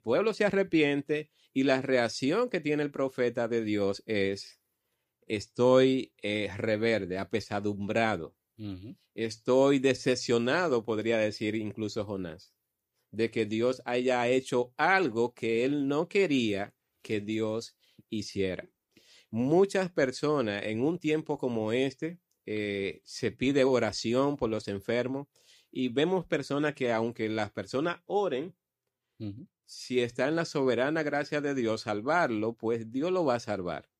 pueblo se arrepiente y la reacción que tiene el profeta de Dios es, estoy eh, reverde, apesadumbrado, uh-huh. estoy decepcionado, podría decir incluso Jonás, de que Dios haya hecho algo que él no quería que Dios hiciera. Muchas personas en un tiempo como este eh, se pide oración por los enfermos y vemos personas que aunque las personas oren, uh-huh. si está en la soberana gracia de Dios salvarlo, pues Dios lo va a salvar.